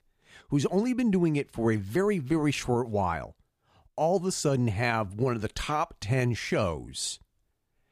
who's only been doing it for a very, very short while, all of a sudden have one of the top 10 shows?